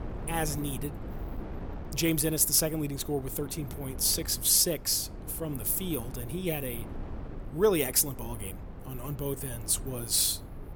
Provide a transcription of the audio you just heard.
as needed. James Ennis, the second leading scorer with thirteen points, six of six from the field, and he had a really excellent ball game on, on both ends, was